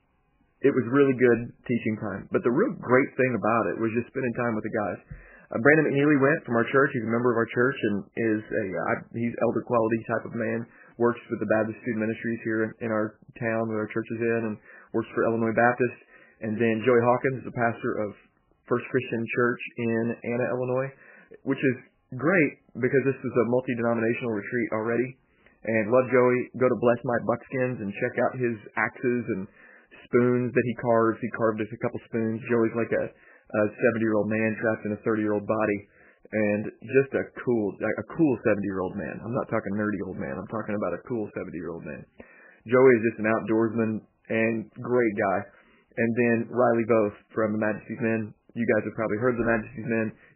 it was really good teaching time but the real great thing about it was just spending time with the guys uh, brandon mcneely went from our church he's a member of our church and is a uh, he's elder quality type of man works with the baptist student ministries here in, in our Town where our church is in and works for Illinois Baptist. And then Joey Hawkins is a pastor of First Christian Church in Anna, Illinois, which is great because this was a multi denominational retreat already. And love Joey. Go to Bless My Buckskins and check out his axes and spoons that he carves. He carved a couple spoons. Joey's like a 70 year old man trapped in a 30 year old body and just a cool a cool 70 year old man. I'm not talking nerdy old man, I'm talking about a cool 70 year old man. Joey is just an outdoorsman and great guy, and then Riley Voth from The Majesty's Men. You guys have probably heard of The Majesty's Men.